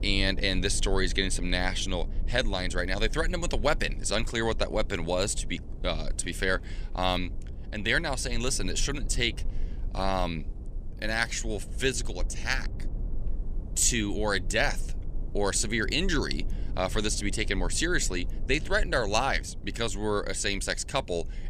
and and this story is getting some national headlines right now. They threatened them with a weapon. It's unclear what that weapon was. To be uh, to be fair, um, and they're now saying, listen, it shouldn't take. Um, An actual physical attack to, or a death or a severe injury uh, for this to be taken more seriously, they threatened our lives because we're a same sex couple